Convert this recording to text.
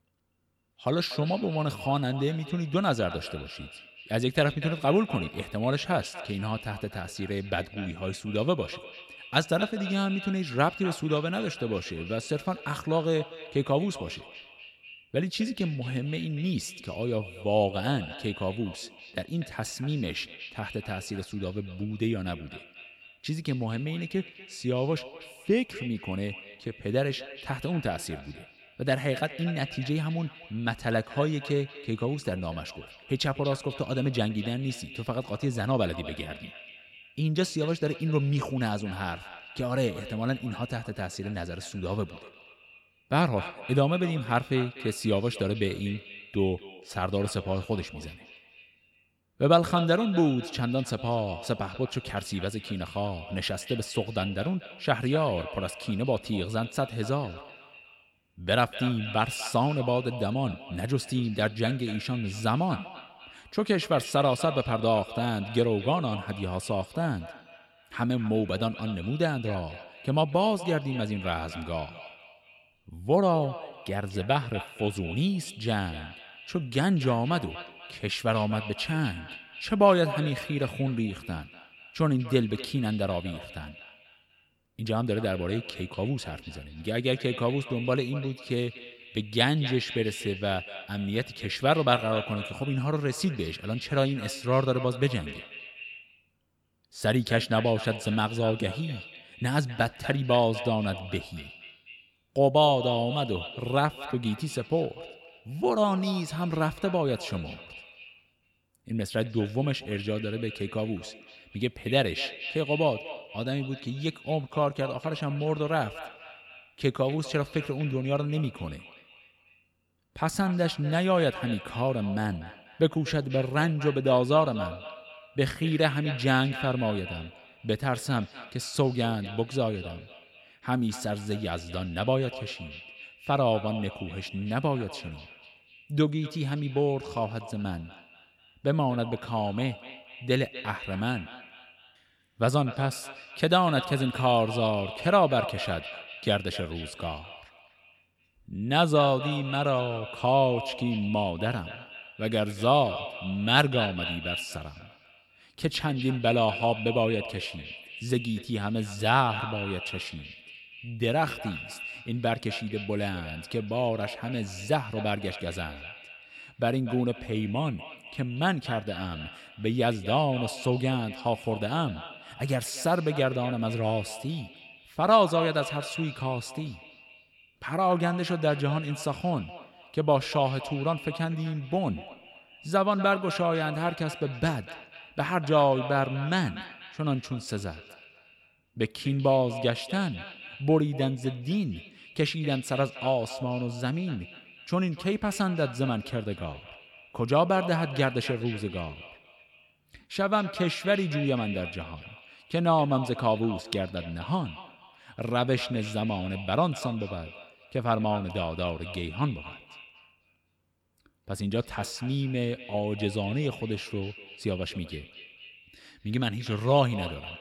حالا شما به عنوان خاننده میتونید دو نظر داشته باشید از یک طرف میتونید قبول کنید احتمالش هست که اینها تحت تاثیر بدگویی های سوداوه باشه از طرف دیگه هم میتونه هیچ ربطی به سوداوه نداشته باشه و صرفا اخلاق کیکاووس باشه ولی چیزی که مهمه این نیست که آیا واقعا کیکاووس در این تصمیمش تحت تاثیر سوداوه بوده یا نبوده چیزی که مهمه اینه که سیاوش فکر میکنه که پدرش تحت اون تاثیر بوده و در حقیقت این نتیجه همون متلک هایی که کیکاووس در نامش گفت هی چپ و گفت تو آدم جنگیدن نیستی تو فقط قاطی زنا بلدی بگردی اینجا سیاوش داره این رو میخونه از اون حرف که آره احتمالا اینها تحت تاثیر نظر سوداوه بوده به ادامه بدیم حرفی که سیاوش داره به این دو سردار سپاه خودش میزنه به بلخندرون بود چندان سپاه سپه بود چو کرسی وز نشسته به سقدندرون شهریار پر از کینه با تیغ زند صد هزار برفتیم بر سان باد دمان نجستیم در جنگ ایشان زمان چو کشور سراسر به پرداختند گروگانان هدیها ها ساختند همه موبدان آن نمودند راه که ما بازگردیم از این رزمگاه ورا گرز بهر فزونیست جنگ چو گنج آمد و کشور آمد به چنگ چه باید همین خیر خون ریختن چون این دل به کینند را اینجا هم داره درباره کیکاووس حرف میزنه میگه اگر کیکاووس دنبال این بود که به گنجش برسه و امنیت کشور رو برقرار کنه که خب اینها رو رسید بهش الان چرا این اصرار داره باز بجنگه سری کش نباشد ز مغز آگهی نه از بدتری باز داند بهی قباد آمد و رفت و گیتی سپرد ورا نیز هم رفته باید شمرد این مصرع دومش ارجا داره به کیکاووس میگه پدرش که قباد آدمی بود که یک عمر کار کرد آخرش هم مرد و رفت که چرا فکر اون دنیا رو نمیکنه پسندش نیاید همی کار من بکوشد به رنج و به دازار من به خیره همی جنگ فرمایدم به ترسم که سوگند بگذایدم همی سرز یزدان نباید کشید فراوان نکوهش نباید شنید دوگیتی همی برد خواهد من بماند به کامه دل احر من و آن پس که داند که از این کارزار کرا برکشد گردش روزگار نزادی مرا کاچکی مادرم وگر زاد مرگ آمدی بر سرم که چندین بلاها بباید کشید زگیتی همه زهر باید چشید درختی است این برکشید بلند که بارش همه زهر و برگش گزند بر این گونه پیمان که من کرده ام به یزدان و سوگند ها خورده ام اگر سر به از راستی فراز آید از هر سوی کاستی پراگنده شد در جهان این سخن که با شاه توران فکندیم بن زبان برگشایند هر کس به بد به هر جای بر من شنان چون سزد به کین باز گشتن بریدن ز دین کشیدن سر از آسمان و زمین چون این کی پسندد ز من کردگار کجا بردهد گردش روزگار شوم کشوری جوی من در جهان که نامم ز کاووس گردد نهان روشن زمان برانسان بود که فرمان دادار گیهان بود پس اینجا تصمیم آجزانه خودش رو سیاوش میگه میگه من هیچ راهی ندارم